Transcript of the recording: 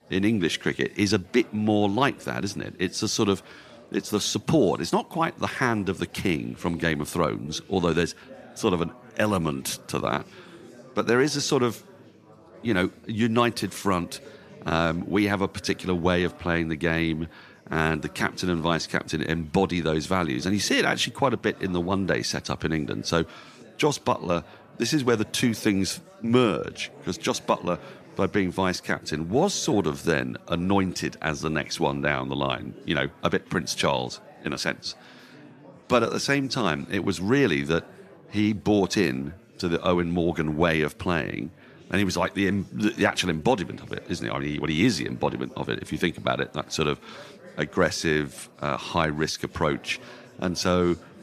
in English cricket is a bit more like that, isn't it? It's a sort of it's the support. It's not quite the hand of the king from Game of Thrones, although there's sort of an element to that. But there is a sort of you know, united front, um, we have a particular way of playing the game and the captain and vice captain embody those values. and you see it actually quite a bit in the one-day setup in england. so joss butler, this is where the two things merge, because joss butler, by being vice captain, was sort of then anointed as the next one down the line, you know, a bit prince charles in a sense. but at the same time, it was really that he bought in to the owen morgan way of playing. And he was like the the actual embodiment of it, isn't he? I mean, he what well, he is the embodiment of it. If you think about it, that sort of aggressive, uh, high risk approach. And so,